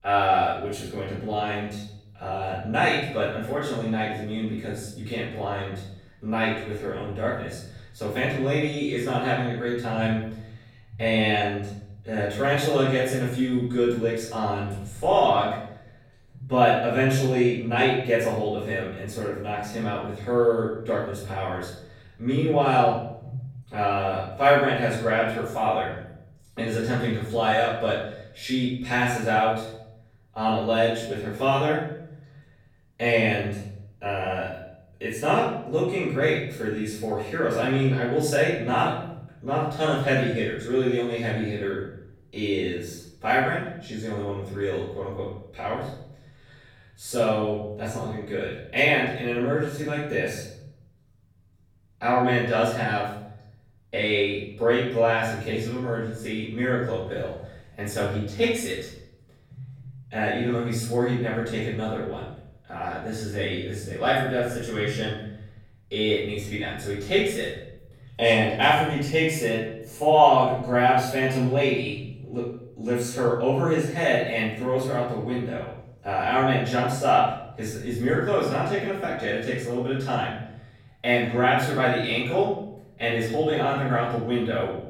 which is going to blind uh, Night, but unfortunately, Night is immune because you can't blind Night with her own darkness. So, Phantom Lady is not having a great time. And uh, Tarantula gets in a few good licks on Fog, but eventually, Night gets a hold of him and sort of knocks him out with her darkness powers. Meanwhile, uh, firebrand has grabbed her father and is attempting to fly up but she passes out on a ledge with her father and uh, it's not looking great for these four heroes i mean i will say not a, not a ton of heavy hitters really the only heavy hitter is firebrand she's the only one with real quote-unquote powers so that's not looking good and in an emergency like this our man does have a break glass, in case of emergency, Miraclo pill. And so he takes it, uh, even though he swore he'd never take another one. Uh, this, is a, this is a life or death situation. It needs to be done. So he takes it, and after he takes it, Fog grabs Phantom Lady, l- lifts her over his head, and throws her out the window. Uh, our man jumps up. His, his Miraclo has not taken effect yet. It takes a little bit of time. And grabs her by the ankle. And is holding onto her out the window